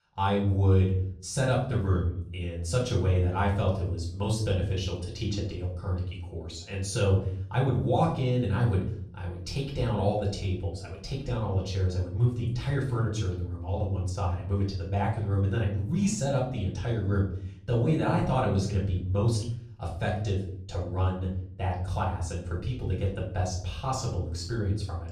I would set up the room in such a way that I felt it was most beneficial to teach a Dale Carnegie course and so I would walk in and I would I would take down all the tables I would take down all the chairs I would move the entire furniture in the room all to one side I move it to the back of the room and then I'd reset up the entire room the way that I thought it was going to be most effective to run that class and for people to get the best possible experience from it.